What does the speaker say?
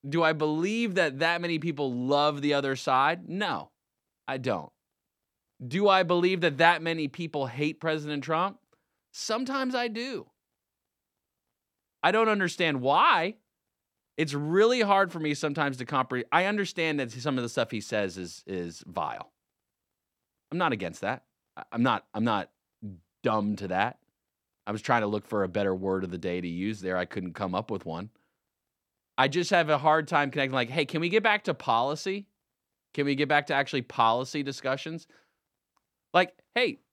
Do I believe that that many people love the other side? No, I don't. Do I believe that that many people hate President Trump? Sometimes I do. I don't understand why It's really hard for me sometimes to comprehend I understand that some of the stuff he says is is vile. I'm not against that. I'm not I'm not dumb to that. I was trying to look for a better word of the day to use there. I couldn't come up with one. I just have a hard time connecting. Like, hey, can we get back to policy? Can we get back to actually policy discussions? Like, hey,